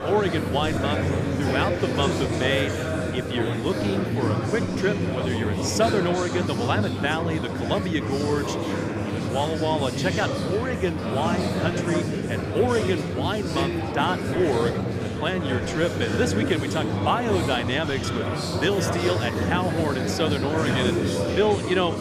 Oregon Wine Month throughout the month of May. If you're looking for a quick trip, whether you're in Southern Oregon, the Willamette Valley, the Columbia Gorge, even Walla Walla, check out Oregon Wine Country and OregonWinemonth.org to plan your trip. And this weekend, we talk biodynamics with Bill Steele at Cowhorn in Southern Oregon. And Bill, you know,